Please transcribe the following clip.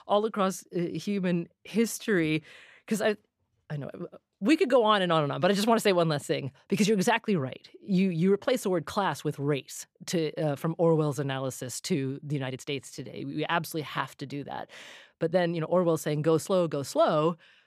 all across human history. Because I, I know we could go on and on and on, but I just want to say one last thing. Because you're exactly right. You you replace the word class with race to uh, from Orwell's analysis to the United States today. We absolutely have to do that. But then you know Orwell saying go slow, go slow.